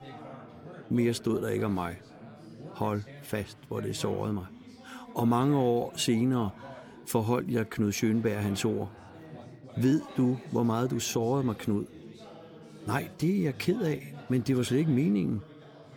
Mere stod der ikke om mig. Hold fast, hvor det sårede mig. Og mange år senere forholdt jeg Knud Schönberg hans ord. Ved du, hvor meget du sårede mig, Knud? Nej, det er jeg ked af, men det var slet ikke meningen.